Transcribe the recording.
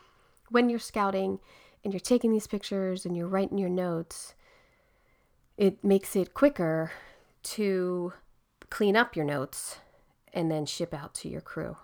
when you're scouting and you're taking these pictures and you're writing your notes. It makes it quicker to clean up your notes and then ship out to your crew.